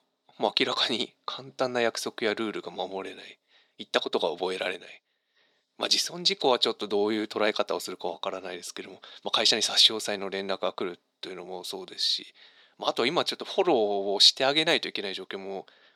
、まあ、明らかに簡単な約束やルールが守れない言ったことが覚えられないまあ自損事故はちょっとどういう捉え方をするかわからないですけども、まあ、会社に差し押さえの連絡が来るというのもそうですし、まあ、あと今ちょっとフォローをしてあげないといけない状況